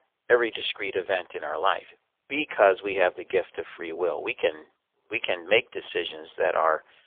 every discrete event in our life because we have the gift of free will. We can, we can make decisions that are